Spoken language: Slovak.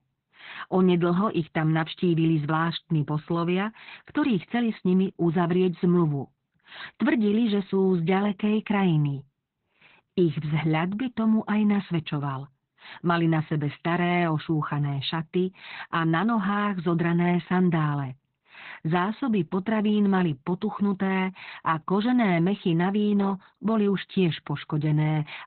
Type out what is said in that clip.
Onedlho ich tam navštívili zvláštni poslovia, ktorí chceli s nimi uzavrieť zmluvu. Tvrdili, že sú z ďalekej krajiny, ich vzhľad by tomu aj nasvedčoval. Mali na sebe staré ošúchané šaty a na nohách zodrané sandále. Zásoby potravín mali potuchnuté a kožené mechy na víno boli už tiež poškodené